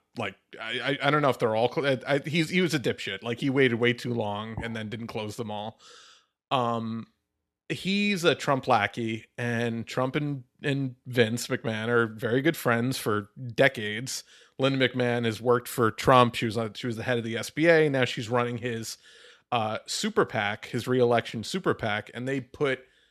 Like I I don't know if they're all cl- I, I, he's he was a dipshit like he waited way too long and then didn't close them all. Um, he's a Trump lackey, and Trump and, and Vince McMahon are very good friends for decades. Linda McMahon has worked for Trump. She was she was the head of the SBA. Now she's running his uh Super PAC, his re-election Super PAC, and they put